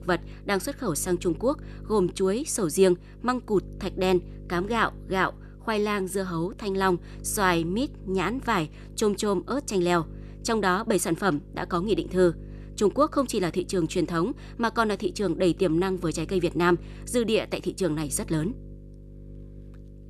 vật đang xuất khẩu sang Trung Quốc, gồm chuối, sầu riêng, măng cụt, thạch đen, cám gạo, gạo, khoai lang, dưa hấu, thanh long, xoài, mít, nhãn, vải, trôm trôm, ớt, chanh leo. Trong đó, 7 sản phẩm đã có nghị định thư. Trung Quốc không chỉ là thị trường truyền thống mà còn là thị trường đầy tiềm năng với trái cây Việt Nam, dư địa tại thị trường này rất lớn.